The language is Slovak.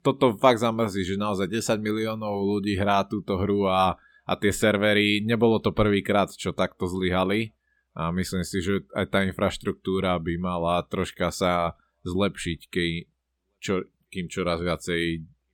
to, toto fakt zamrzí, že naozaj 10 miliónov ľudí hrá túto hru a, a tie servery nebolo to prvýkrát, čo takto zlyhali. A myslím si, že aj tá infraštruktúra by mala troška sa zlepšiť, čo, kým čoraz viacej